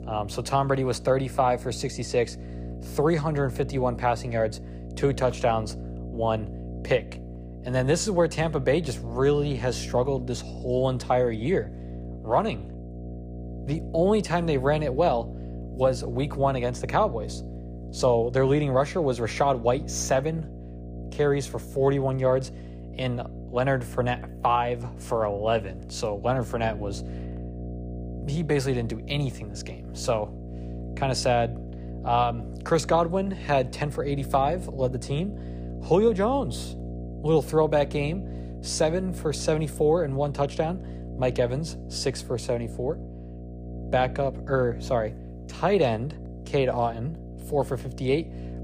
Um, so, Tom Brady was 35 for 66, 351 passing yards, two touchdowns, one pick. And then, this is where Tampa Bay just really has struggled this whole entire year running. The only time they ran it well. Was week one against the Cowboys, so their leading rusher was Rashad White, seven carries for forty one yards. and Leonard Fournette, five for eleven. So Leonard Fournette was he basically didn't do anything this game. So kind of sad. Um, Chris Godwin had ten for eighty five, led the team. Julio Jones, little throwback game, seven for seventy four and one touchdown. Mike Evans six for seventy four, backup or er, sorry. Tight end, Kate Otten, four for